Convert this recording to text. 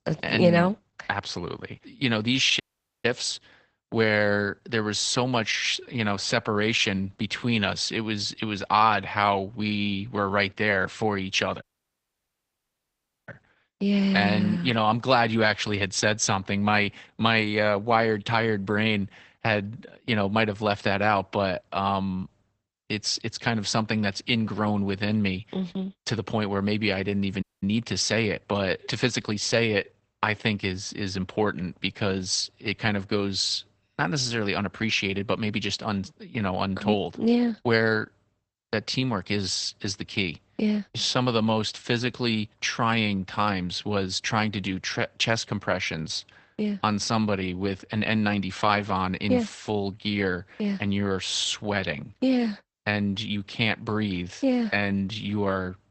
you and know, absolutely. You know, these shifts where there was so much you know separation between us it was it was odd how we were right there for each other yeah and you know i'm glad you actually had said something my my uh, wired tired brain had you know might have left that out but um it's it's kind of something that's ingrown within me mm-hmm. to the point where maybe i didn't even need to say it but to physically say it i think is is important because it kind of goes not necessarily unappreciated but maybe just un you know untold yeah. where that teamwork is is the key. Yeah. Some of the most physically trying times was trying to do tre- chest compressions yeah. on somebody with an N95 on in yeah. full gear yeah. and you're sweating. Yeah. And you can't breathe yeah. and you are